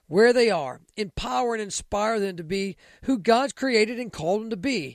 where they are, empower and inspire them to be who God's created and called them to be,